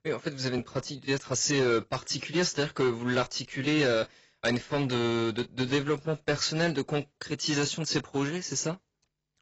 oui, en fait, vous avez une pratique d'être assez euh, particulière, c'est-à-dire que vous l'articulez euh, à une forme de, de, de développement personnel, de concrétisation de ses projets, c'est ça